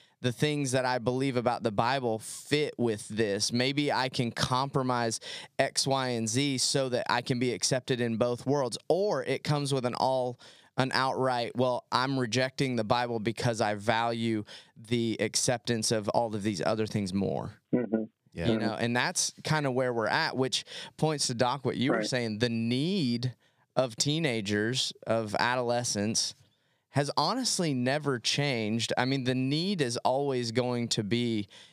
the things that i believe about the bible fit with this maybe i can compromise x y and z so that i can be accepted in both worlds or it comes with an all an outright well i'm rejecting the bible because i value the acceptance of all of these other things more mm-hmm. you yeah. know and that's kind of where we're at which points to doc what you right. were saying the need of teenagers of adolescents has honestly never changed i mean the need is always going to be